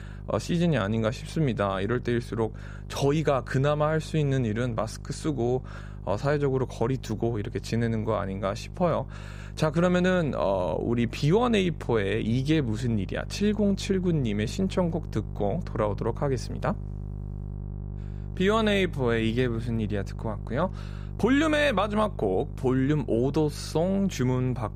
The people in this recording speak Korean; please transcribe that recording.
어 시즌이 아닌가 싶습니다. 이럴 때일수록 저희가 그나마 할수 있는 일은 마스크 쓰고 어 사회적으로 거리 두고 이렇게 지내는 거 아닌가 싶어요. 자, 그러면은 어 우리 비원 에이포에 이게 무슨 일이야? 7 0 7 9 님의 신청곡 듣고 돌아오도록 하겠습니다. B1A4의 이게 무슨 일이야 듣고 왔고요. 볼륨의 마지막 곡 볼륨 오도송 주문